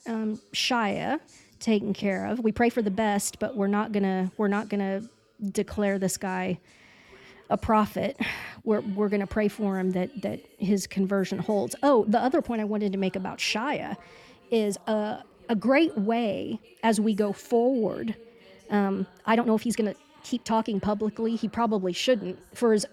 um, Shia taken care of we pray for the best but we're not gonna we're not gonna declare this guy a prophet we're, we're gonna pray for him that that his conversion holds oh the other point I wanted to make about Shia is a, a great way as we go forward um, I don't know if he's gonna keep talking publicly he probably shouldn't for his